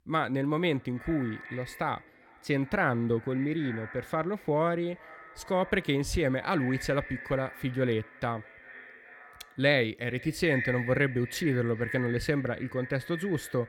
Ma nel momento in cui lo sta centrando col mirino per farlo fuori, scopre che insieme a lui c'è la piccola figlioletta. Lei è reticente, non vorrebbe ucciderlo perché non le sembra il contesto giusto.